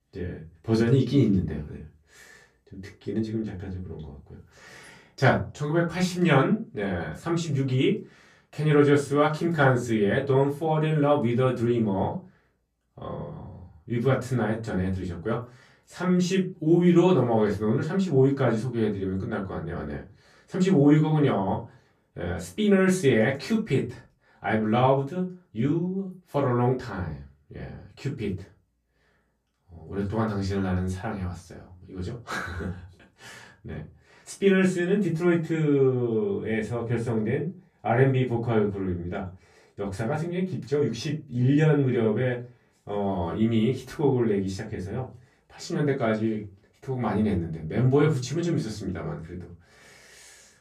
예, 버전이 있긴 있는데요. 네. 좀 듣기는 지금 약간 좀 그런 거 같고요. 자, 1980년 예, 36위 캐니 로저스와 킴 칸스의 'Don't Fall in Love with a Dreamer' 위브 같은 나이 전해 들으셨고요. 35위로 넘어가겠습니다. 오늘 35위까지 소개해드리면 끝날 것 같네요. 네. 35위 곡은요에 스피너스의 예, 'Cupid I've Loved' You for a long time. Yeah. Cupid. Spinners in Detroit. RB. i p y i n e e p y u n e e p you. I'm going to k e 는 p you. I'm going to keep y 이